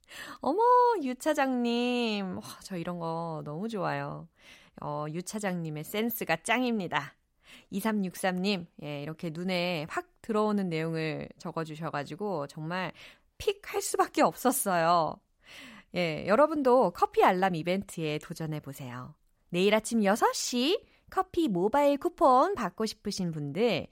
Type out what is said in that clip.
어머, 유차장님. 저 이런 거 너무 좋아요. 어, 유차장님의 센스가 짱입니다. 2363님. 예, 이렇게 눈에 확 들어오는 내용을 적어주셔가지고 정말 픽할 수밖에 없었어요. 예, 여러분도 커피 알람 이벤트에 도전해보세요. 내일 아침 6시 커피 모바일 쿠폰 받고 싶으신 분들,